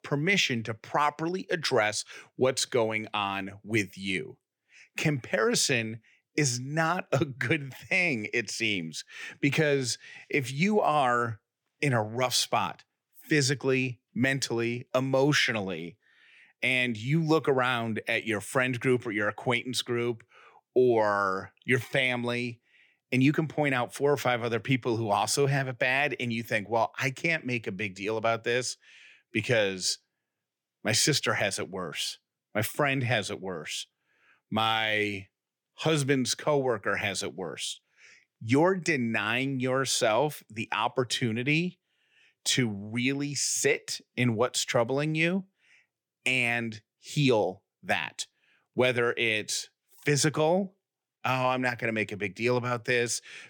permission to properly address what's going on with you. Comparison. Is not a good thing, it seems. Because if you are in a rough spot physically, mentally, emotionally, and you look around at your friend group or your acquaintance group or your family, and you can point out four or five other people who also have it bad, and you think, well, I can't make a big deal about this because my sister has it worse, my friend has it worse, my Husband's coworker has it worse. You're denying yourself the opportunity to really sit in what's troubling you and heal that, whether it's physical, oh, I'm not going to make a big deal about this